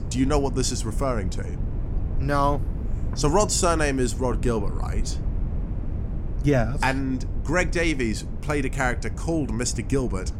Do you know what this is referring to? No. So Rod's surname is Rod Gilbert, right? Yeah. And Greg Davies played a character called Mr. Gilbert